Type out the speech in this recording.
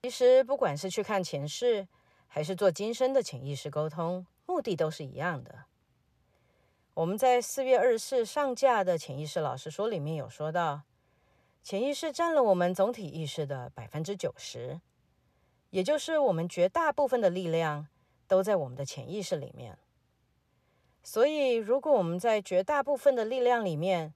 实，不管是去看前世，还是做今生的潜意识沟通，目的都是一样的。我们在四月二日上架的《潜意识老师说》里面有说到，潜意识占了我们总体意识的百分之九十，也就是我们绝大部分的力量都在我们的潜意识里面。所以，如果我们在绝大部分的力量里面，